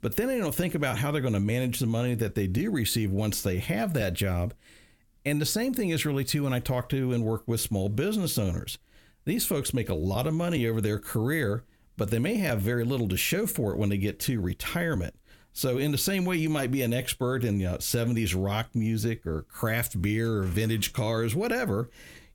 but then they don't think about how they're going to manage the money that they do receive once they have that job. And the same thing is really true when I talk to and work with small business owners. These folks make a lot of money over their career, but they may have very little to show for it when they get to retirement. So, in the same way, you might be an expert in you know, 70s rock music or craft beer or vintage cars, whatever.